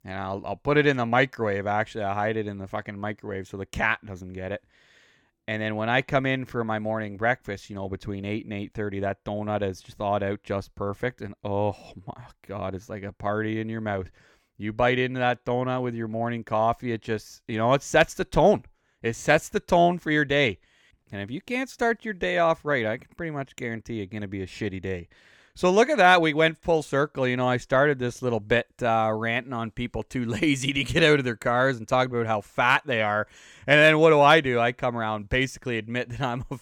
and I'll, I'll put it in the microwave. Actually, I hide it in the fucking microwave so the cat doesn't get it and then when i come in for my morning breakfast you know between 8 and 8.30 that donut is thawed out just perfect and oh my god it's like a party in your mouth you bite into that donut with your morning coffee it just you know it sets the tone it sets the tone for your day and if you can't start your day off right i can pretty much guarantee it's going to be a shitty day so look at that—we went full circle. You know, I started this little bit uh, ranting on people too lazy to get out of their cars and talk about how fat they are, and then what do I do? I come around basically admit that I'm a